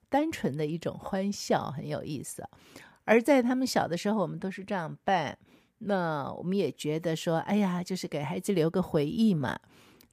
单纯的一种欢笑，很有意思。而在他们小的时候，我们都是这样办。那我们也觉得说，哎呀，就是给孩子留个回忆嘛